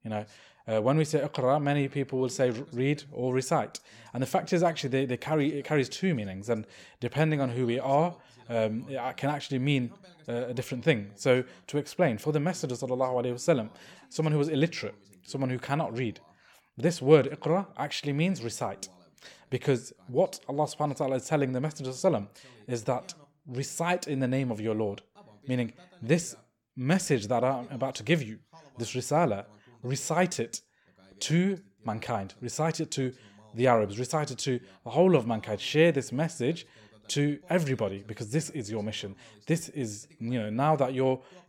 you know uh, when we say iqra many people will say read or recite and the fact is actually they they carry it carries two meanings and depending on who we are um, can actually mean uh, a different thing. So, to explain, for the Messenger someone who is illiterate, someone who cannot read, this word iqra actually means recite. Because what Allah subhanahu wa ta'ala is telling the Messenger is that recite in the name of your Lord, meaning this message that I'm about to give you, this risa'la, recite it to mankind, recite it to the Arabs, recite it to the whole of mankind, share this message to everybody because this is your mission this is you know now that you're